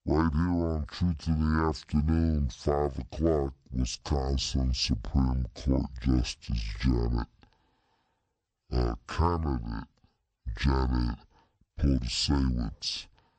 right here on Truth in the Afternoon, five o'clock, Wisconsin Supreme Court Justice Janet, uh, candidate Janet Potasewicz,